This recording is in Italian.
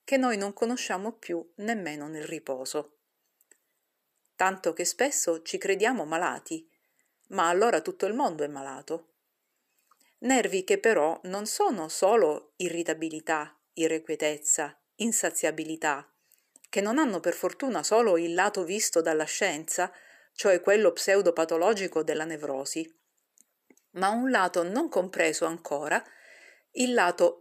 che noi non conosciamo più nemmeno nel riposo. Tanto che spesso ci crediamo malati, ma allora tutto il mondo è malato. Nervi che però non sono solo irritabilità, irrequietezza, insaziabilità, che non hanno per fortuna solo il lato visto dalla scienza, cioè, quello pseudopatologico della nevrosi, ma un lato non compreso ancora, il lato